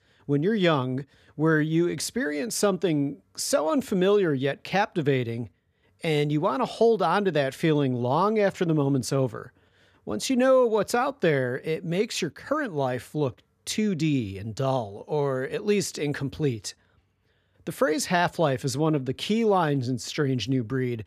when you're young where you experience something so unfamiliar yet captivating and you want to hold on to that feeling long after the moment's over once you know what's out there it makes your current life look 2D and dull or at least incomplete the phrase half life is one of the key lines in strange new breed